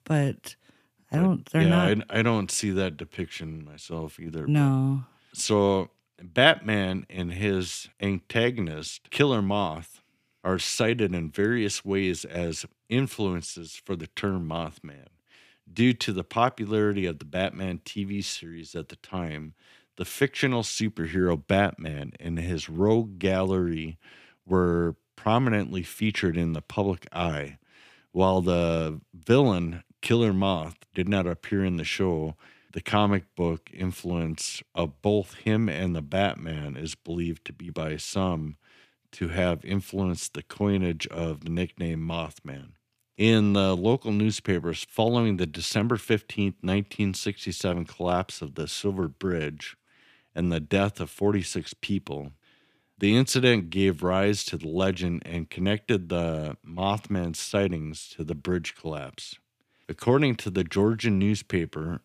but I but, don't. They're Yeah, not... I, I don't see that depiction myself either. No. But, so, Batman and his antagonist, Killer Moth, are cited in various ways as influences for the term Mothman. Due to the popularity of the Batman TV series at the time, the fictional superhero Batman and his rogue gallery were prominently featured in the public eye, while the villain, Killer Moth, did not appear in the show. The comic book influence of both him and the Batman is believed to be by some to have influenced the coinage of the nickname Mothman. In the local newspapers, following the December 15, 1967 collapse of the Silver Bridge and the death of 46 people, the incident gave rise to the legend and connected the Mothman sightings to the bridge collapse. According to the Georgian newspaper,